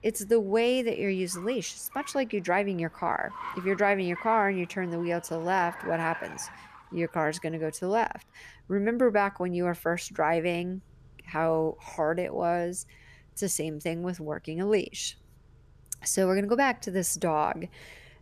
it's the way that you're using the leash it's much like you're driving your car if you're driving your car and you turn the wheel to the left what happens your car is going to go to the left remember back when you were first driving how hard it was it's the same thing with working a leash so we're going to go back to this dog